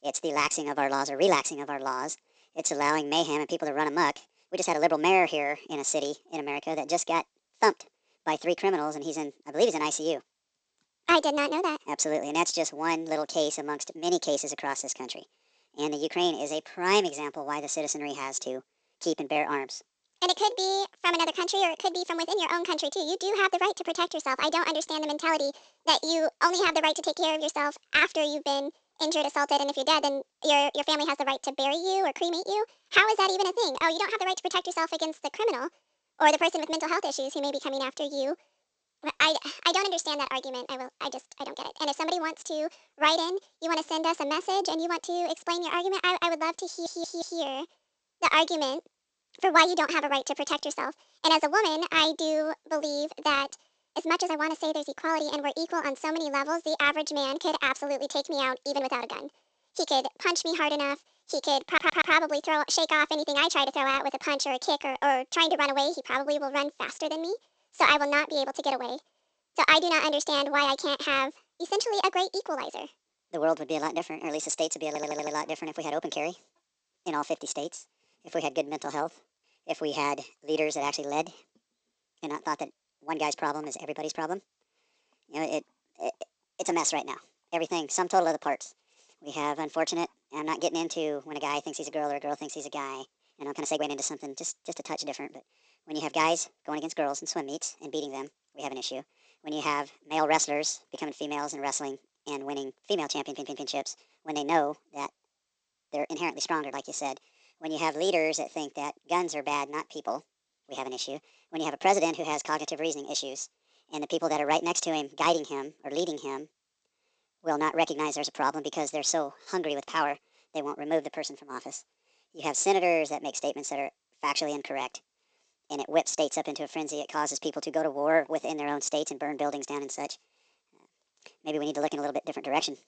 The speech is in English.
it's the laxing of our laws or relaxing of our laws, it's allowing mayhem and people to run amok. We just had a liberal mayor here in a city in America that just got thumped. By three criminals, and he's in, I believe he's in ICU. I did not know that. Absolutely. And that's just one little case amongst many cases across this country. And the Ukraine is a prime example why the citizenry has to keep and bear arms. And it could be from another country or it could be from within your own country, too. You do have the right to protect yourself. I don't understand the mentality. That you only have the right to take care of yourself after you've been injured, assaulted, and if you're dead, then your your family has the right to bury you or cremate you. How is that even a thing? Oh, you don't have the right to protect yourself against the criminal or the person with mental health issues who may be coming after you. I I don't understand that argument. I will I just I don't get it. And if somebody wants to write in you want to send us a message and you want to explain your argument? I, I would love to hear the argument for why you don't have a right to protect yourself. And as a woman, I do believe that as much as I want to say there's equality and we're equal on so many levels, the average man could absolutely take me out even without a gun, he could punch me hard enough. He could probably throw, shake off anything I try to throw at with a punch or a kick or, or trying to run away. He probably will run faster than me. So I will not be able to get away. So I do not understand why I can't have essentially a great equalizer. The world would be a lot different, or at least the states would be a lot different if we had open carry in all 50 states, if we had good mental health, if we had leaders that actually led and not thought that one guy's problem is everybody's problem you know it it, it it's a mess right now everything some total of the parts we have unfortunate and i'm not getting into when a guy thinks he's a girl or a girl thinks he's a guy i know i'm kind of segueing into something just just a touch different but when you have guys going against girls in swim meets and beating them we have an issue. When you have male wrestlers becoming females in wrestling and winning female championships, when they know that they're inherently stronger, like you said. When you have leaders that think that guns are bad, not people, we have an issue. When you have a president who has cognitive reasoning issues and the people that are right next to him guiding him or leading him, Will not recognize there's a problem because they're so hungry with power, they won't remove the person from office. You have senators that make statements that are factually incorrect, and it whips states up into a frenzy. It causes people to go to war within their own states and burn buildings down and such. Maybe we need to look in a little bit different direction